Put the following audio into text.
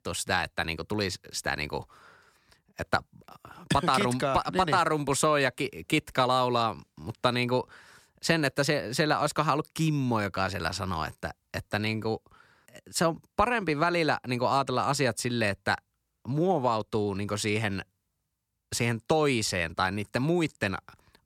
sitä, että niinku tuli sitä niinku, että patarum, Kitkaa, pa, niin että niin. soi ja ki, kitka laulaa, mutta niin sen, että siellä, siellä olisikohan ollut Kimmo, joka siellä sanoa että, että niin kuin, se on parempi välillä niin kuin ajatella asiat silleen, että muovautuu niin kuin siihen, siihen toiseen tai niiden muiden